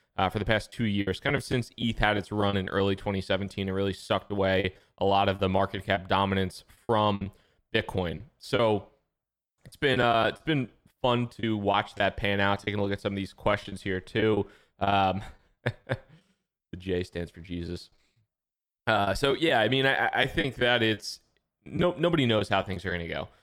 uh, for the past two years, kind of since ETH had its run in early 2017. It really sucked away a lot of the market cap dominance from Bitcoin. So it's been, uh it's been, fun to watch that pan out taking a look at some of these questions here too um, the J stands for Jesus uh, so yeah I mean I, I think that it's no nobody knows how things are gonna go